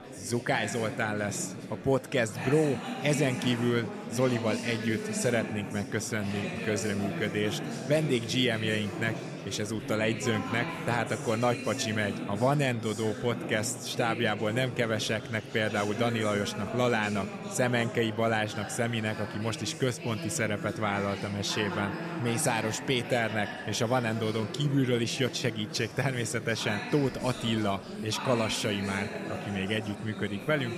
Zukai Zoltán lesz a podcast bro. Ezen kívül Zolival együtt szeretnénk megköszönni a közreműködést vendég GM-jeinknek, és ezúttal uttal tehát akkor nagy pacsi megy. A Vanendodó podcast stábjából nem keveseknek, például Dani Lajosnak, Lalának, Szemenkei Balázsnak, Szeminek, aki most is központi szerepet vállalt a mesében, Mészáros Péternek, és a Van kívülről is jött segítség természetesen, Tóth Attila és Kalassai Márk, aki még együtt működik velünk,